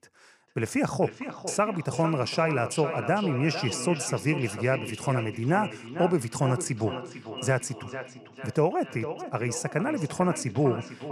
ולפי החוק, שר הביטחון רשאי לעצור אדם אם יש יסוד סביר לפגיעה בביטחון המדינה או בביטחון הציבור. זה הציטוט. ותאורטית, הרי סכנה לביטחון הציבור